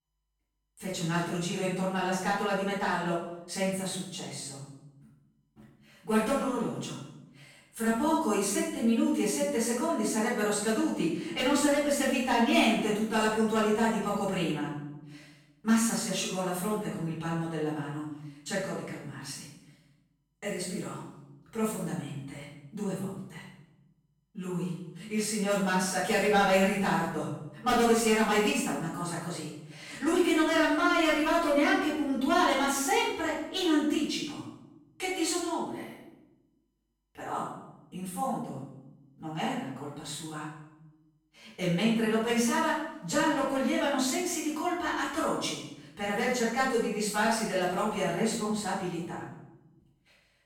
Fece un altro giro intorno alla scatola di metallo, senza successo. Guardò l'orologio. Fra poco i sette minuti e sette secondi sarebbero scaduti e non sarebbe servita a niente tutta la puntualità di poco prima. Massa si asciugò la fronte con il palmo della mano, cercò di calmarsi e respirò profondamente due volte. Lui, il signor Massa, che arrivava in ritardo. Ma dove si era mai vista una cosa così? Lui che non era mai arrivato neanche puntuale, ma sempre in anticipo. Che disonore! Però, in fondo, non era colpa sua. E mentre lo pensava, già lo coglievano sensi di colpa atroci per aver cercato di disfarsi della propria responsabilità.